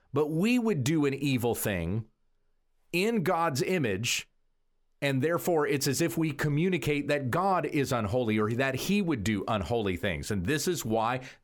But we would do an evil thing in God's image, and therefore it's as if we communicate that God is unholy or that He would do unholy things. And this is why